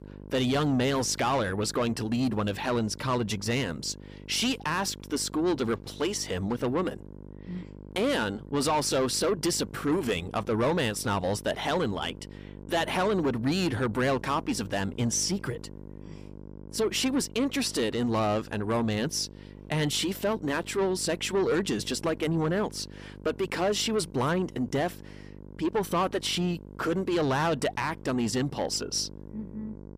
that a young male scholar was going to lead one of Helen's college exams, she asked the school to replace him with a woman. Mm. Anne was also so disapproving of the romance novels that Helen liked that Helen would read her braille copies of them in secret. So she was interested in love and romance. And she felt natural sexual urges just like anyone else. But because she was blind and deaf, people thought that she couldn't be allowed to act on these impulses.